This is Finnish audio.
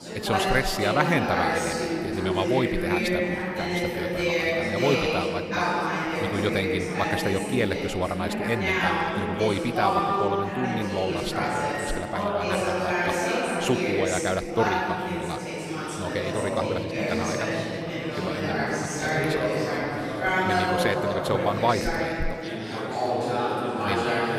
että se on stressiä vähentävä elementti, että nimenomaan voipi tehdä sitä pyykkäämistä työpäivän aikana, ja voi pitää vaikka niin jotenkin, vaikka sitä ei ole kielletty suoranaisesti ennenkään, mutta että niin kuin voi pitää vaikka kolmen tunnin lounastauon, että keskellä päivää nähdä vaikka sukua ja käydä torikahvilla. No okei, ei torikahvilla siis nyt tänä aikana, mutta niin kuin silloin ennen vanha ulkona sai liikkua. Niin niin se, että, niin kuin se on vain vaihtoehto. Niin,